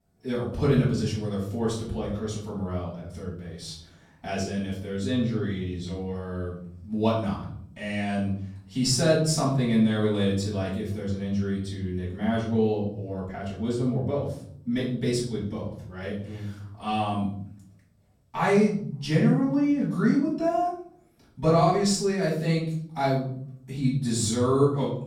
or put in a position where they're forced to play Christopher Morrell at third base, as in if there's injuries or whatnot, and. He said something in there related to like if there's an injury to Nick Madrigal or Patrick Wisdom or both, basically both, right? Mm. Um, I generally agree with that, but obviously I think I he deserves, oh,